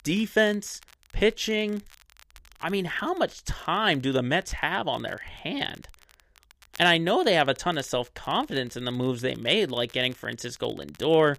defense, pitching, I mean, how much time do the Mets have on their hand? And I know they have a ton of self-confidence in the moves they made like getting Francisco Lindor,